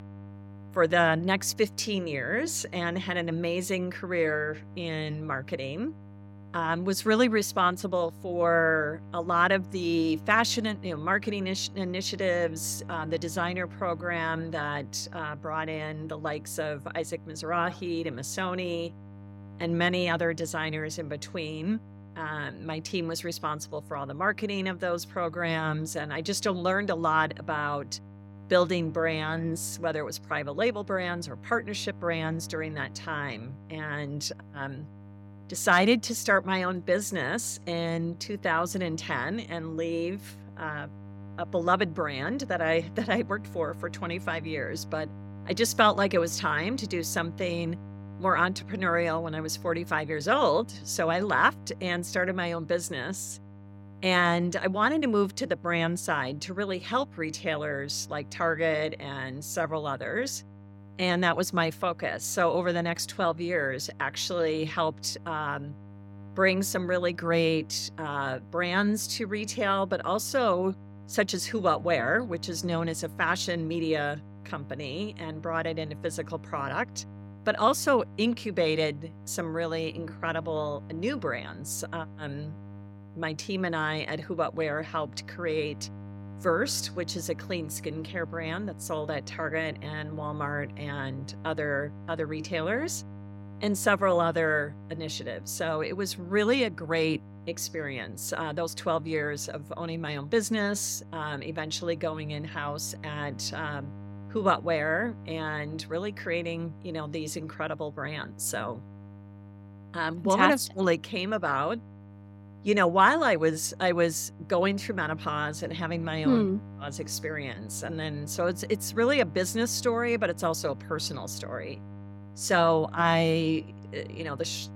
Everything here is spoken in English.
for the next 15 years and had an amazing career in marketing um, was really responsible for a lot of the fashion and in- you know, marketing is- initiatives uh, the designer program that uh, brought in the likes of isaac Mizrahi and masoni and many other designers in between uh, my team was responsible for all the marketing of those programs and i just learned a lot about building brands whether it was private label brands or partnership brands during that time and um, decided to start my own business in 2010 and leave uh, a beloved brand that i that i worked for for 25 years but i just felt like it was time to do something more entrepreneurial when i was 45 years old so i left and started my own business and I wanted to move to the brand side to really help retailers like Target and several others. And that was my focus. So, over the next 12 years, actually helped um, bring some really great uh, brands to retail, but also such as Who What Wear, which is known as a fashion media company and brought it into physical product, but also incubated some really incredible new brands. Um my team and I at Who What Wear helped create First, which is a clean skincare brand that's sold at Target and Walmart and other other retailers, and several other initiatives. So it was really a great experience. Uh, those twelve years of owning my own business, um, eventually going in house at um, Who What Wear, and really creating you know these incredible brands. So um, what it came about. You know, while I was I was going through menopause and having my own hmm. menopause experience, and then so it's it's really a business story, but it's also a personal story. So I, you know, the